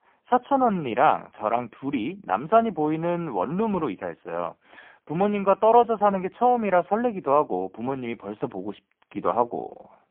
사촌 언니랑 저랑 둘이 남산이 보이는 원룸으로 이사했어요. 부모님과 떨어져 사는 게 처음이라 설레기도 하고 부모님이 벌써 보고 싶기도 하고